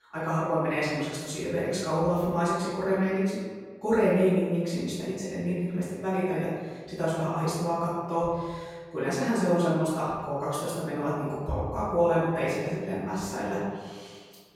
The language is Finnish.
aika harvoin menee semmoiseksi tosi yveriksi kauhulaffamaiseksi meiningiksi mistä itse en niin hirveästi välitä ja sitä olisi vähän ahistavaa katsoa kun yleensähän se on semmoista K12-menoa, että niin porukkaa kuolee, mutta ei sillä silleen mässäillä.